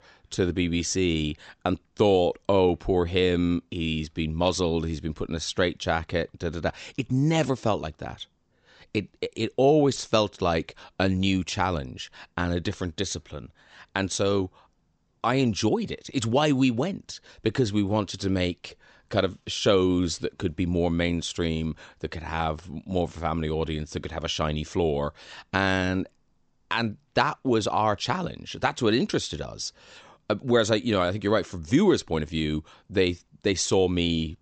to the BBC and thought oh poor him he's been muzzled he's been put in a straitjacket da da it never felt like that it it always felt like a new challenge and a different discipline and so i enjoyed it. it's why we went, because we wanted to make kind of shows that could be more mainstream, that could have more of a family audience, that could have a shiny floor. and and that was our challenge. that's what interested us. whereas, I you know, i think you're right. from viewers' point of view, they, they saw me